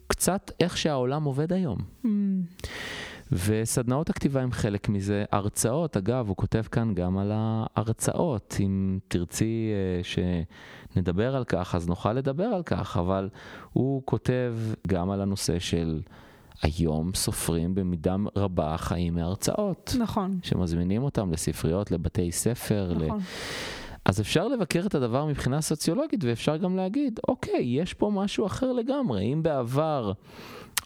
קצת איך שהעולם עובד היום. Mm. וסדנאות הכתיבה הם חלק מזה. הרצאות, אגב, הוא כותב כאן גם על ההרצאות. אם תרצי שנדבר על כך, אז נוכל לדבר על כך, אבל הוא כותב גם על הנושא של היום סופרים במידה רבה חיים מהרצאות. נכון. שמזמינים אותם לספריות, לבתי ספר. נכון. ל... אז אפשר לבקר את הדבר מבחינה סוציולוגית, ואפשר גם להגיד, אוקיי, יש פה משהו אחר לגמרי. אם בעבר...